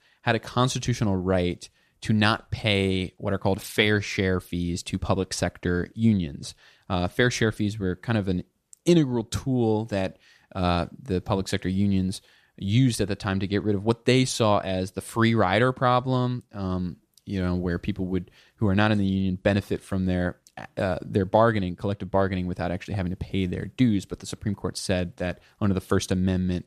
had a constitutional right to not pay what are called fair share fees to public sector unions. Uh, fair share fees were kind of an integral tool that uh, the public sector unions used at the time to get rid of what they saw as the free rider problem. Um, You know where people would who are not in the union benefit from their uh, their bargaining, collective bargaining, without actually having to pay their dues. But the Supreme Court said that under the First Amendment,